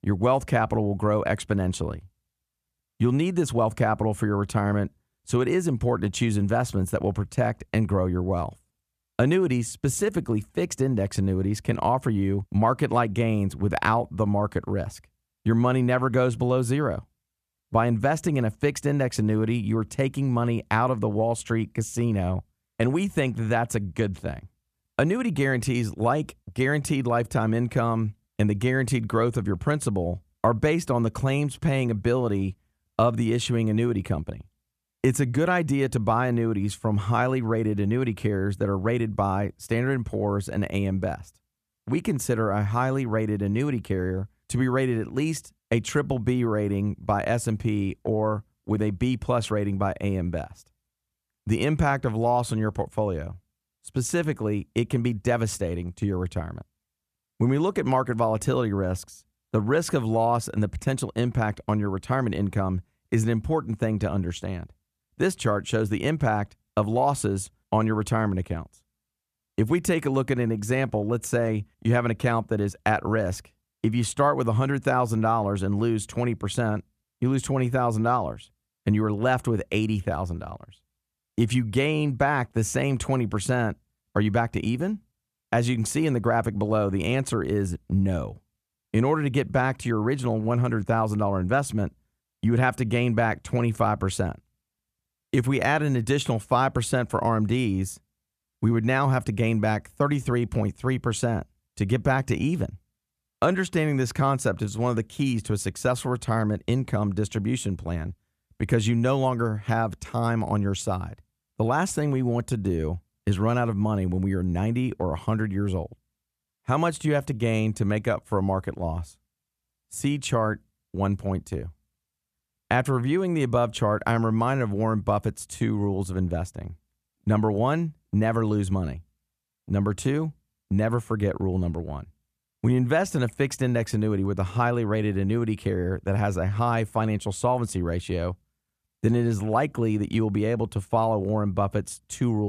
your wealth capital will grow exponentially. You'll need this wealth capital for your retirement, so it is important to choose investments that will protect and grow your wealth. Annuities, specifically fixed index annuities, can offer you market like gains without the market risk. Your money never goes below zero. By investing in a fixed index annuity, you're taking money out of the Wall Street casino, and we think that that's a good thing. Annuity guarantees like guaranteed lifetime income and the guaranteed growth of your principal are based on the claims paying ability of the issuing annuity company. It's a good idea to buy annuities from highly rated annuity carriers that are rated by Standard & Poor's and AM Best. We consider a highly rated annuity carrier to be rated at least a triple b rating by s&p or with a b plus rating by am best. the impact of loss on your portfolio specifically it can be devastating to your retirement when we look at market volatility risks the risk of loss and the potential impact on your retirement income is an important thing to understand this chart shows the impact of losses on your retirement accounts if we take a look at an example let's say you have an account that is at risk. If you start with $100,000 and lose 20%, you lose $20,000 and you are left with $80,000. If you gain back the same 20%, are you back to even? As you can see in the graphic below, the answer is no. In order to get back to your original $100,000 investment, you would have to gain back 25%. If we add an additional 5% for RMDs, we would now have to gain back 33.3% to get back to even. Understanding this concept is one of the keys to a successful retirement income distribution plan because you no longer have time on your side. The last thing we want to do is run out of money when we are 90 or 100 years old. How much do you have to gain to make up for a market loss? See chart 1.2. After reviewing the above chart, I am reminded of Warren Buffett's two rules of investing Number one, never lose money. Number two, never forget rule number one. When you invest in a fixed index annuity with a highly rated annuity carrier that has a high financial solvency ratio, then it is likely that you will be able to follow Warren Buffett's two